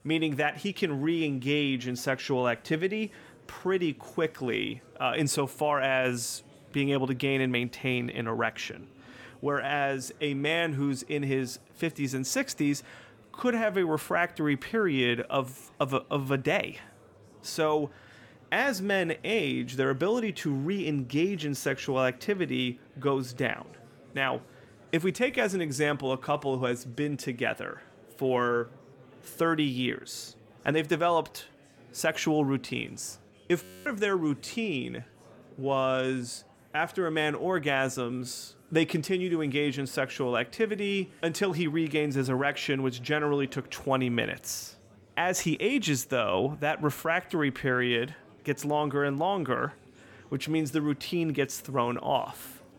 meaning that he can re engage in sexual activity. Pretty quickly, uh, insofar as being able to gain and maintain an erection. Whereas a man who's in his 50s and 60s could have a refractory period of, of, a, of a day. So, as men age, their ability to re engage in sexual activity goes down. Now, if we take as an example a couple who has been together for 30 years and they've developed sexual routines. If part of their routine was after a man orgasms, they continue to engage in sexual activity until he regains his erection, which generally took 20 minutes. As he ages, though, that refractory period gets longer and longer, which means the routine gets thrown off.